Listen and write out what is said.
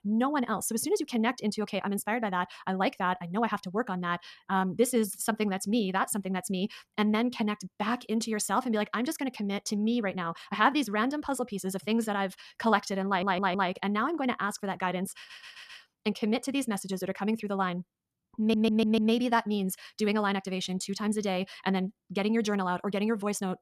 no one else. So as soon as you connect into, okay, I'm inspired by that, I like that, I know I have to work on that, um, this is something that's me, that's something that's me. And then connect back into yourself and be like, I'm just gonna commit to me right now. I have these random puzzle pieces of things that I've collected and like. And now I'm going to ask for that guidance and commit to these messages that are coming through the line. Maybe that means doing a line activation two times a day and then. Getting your journal out or getting your voice